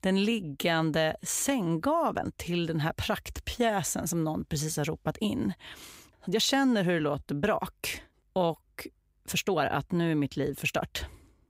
den liggande sänggaven till den här praktpjäsen som någon precis har ropat in. Jag känner hur det låter brak och förstår att nu är mitt liv förstört.